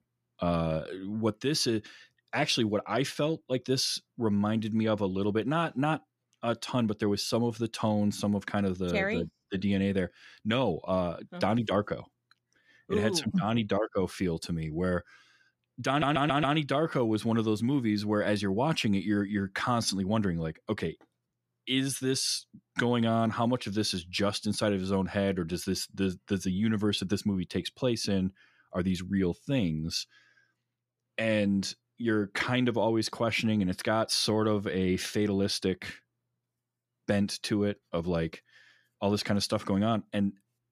what this is actually what I felt like this reminded me of a little bit, not not a ton, but there was some of the tone, some of kind of the the, the DNA there. No, uh, Donnie Darko. It Ooh. had some Donnie Darko feel to me, where Donnie Darko was one of those movies where, as you're watching it, you're you're constantly wondering, like, okay. Is this going on? How much of this is just inside of his own head, or does this does, does the universe that this movie takes place in are these real things? And you're kind of always questioning, and it's got sort of a fatalistic bent to it of like all this kind of stuff going on. And